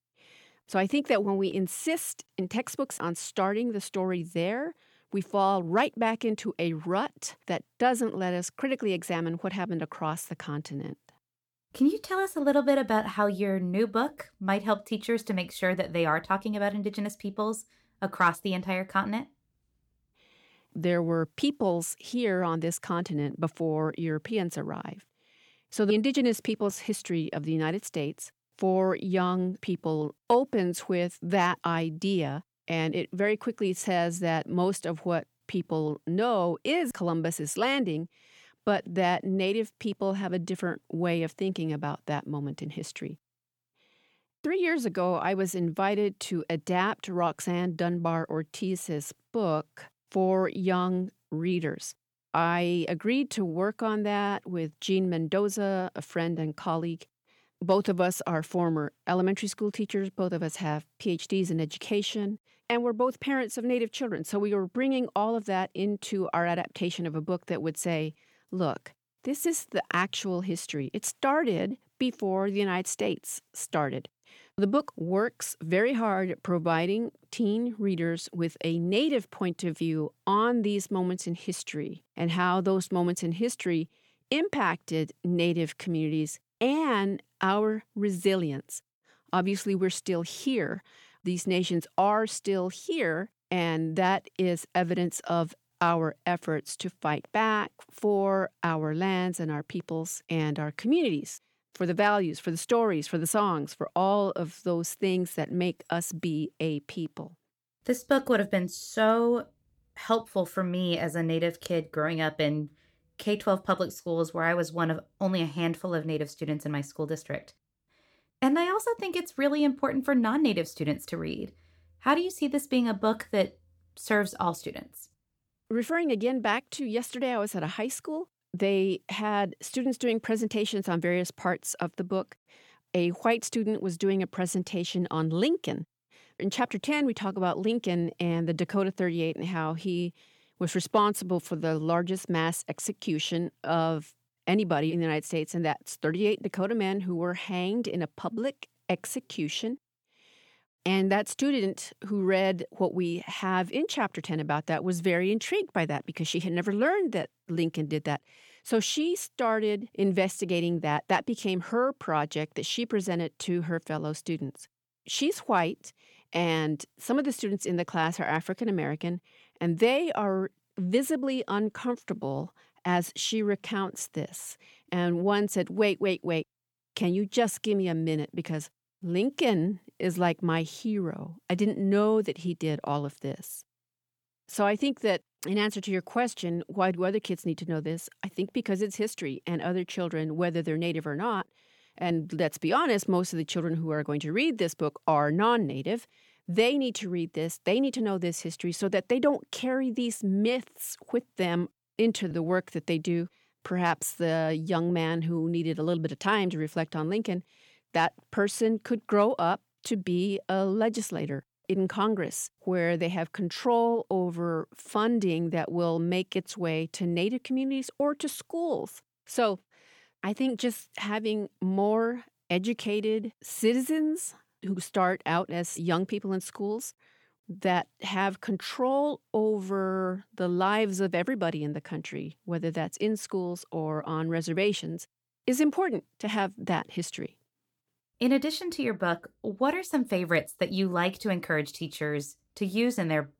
So I think that when we insist in textbooks on starting the story there, we fall right back into a rut that doesn't let us critically examine what happened across the continent. Can you tell us a little bit about how your new book might help teachers to make sure that they are talking about Indigenous peoples across the entire continent? There were peoples here on this continent before Europeans arrived. So, the Indigenous Peoples' History of the United States for young people opens with that idea and it very quickly says that most of what people know is columbus's landing but that native people have a different way of thinking about that moment in history. three years ago i was invited to adapt roxanne dunbar ortiz's book for young readers i agreed to work on that with jean mendoza a friend and colleague. Both of us are former elementary school teachers. Both of us have PhDs in education, and we're both parents of Native children. So we were bringing all of that into our adaptation of a book that would say, look, this is the actual history. It started before the United States started. The book works very hard at providing teen readers with a Native point of view on these moments in history and how those moments in history impacted Native communities and. Our resilience. Obviously, we're still here. These nations are still here, and that is evidence of our efforts to fight back for our lands and our peoples and our communities, for the values, for the stories, for the songs, for all of those things that make us be a people. This book would have been so helpful for me as a Native kid growing up in. K 12 public schools where I was one of only a handful of Native students in my school district. And I also think it's really important for non Native students to read. How do you see this being a book that serves all students? Referring again back to yesterday, I was at a high school. They had students doing presentations on various parts of the book. A white student was doing a presentation on Lincoln. In chapter 10, we talk about Lincoln and the Dakota 38 and how he was responsible for the largest mass execution of anybody in the United States and that's 38 Dakota men who were hanged in a public execution and that student who read what we have in chapter 10 about that was very intrigued by that because she had never learned that Lincoln did that so she started investigating that that became her project that she presented to her fellow students she's white and some of the students in the class are African American, and they are visibly uncomfortable as she recounts this. And one said, Wait, wait, wait, can you just give me a minute? Because Lincoln is like my hero. I didn't know that he did all of this. So I think that, in answer to your question, why do other kids need to know this? I think because it's history, and other children, whether they're Native or not, and let's be honest, most of the children who are going to read this book are non native. They need to read this. They need to know this history so that they don't carry these myths with them into the work that they do. Perhaps the young man who needed a little bit of time to reflect on Lincoln, that person could grow up to be a legislator in Congress where they have control over funding that will make its way to native communities or to schools. So, I think just having more educated citizens who start out as young people in schools that have control over the lives of everybody in the country, whether that's in schools or on reservations, is important to have that history. In addition to your book, what are some favorites that you like to encourage teachers to use in their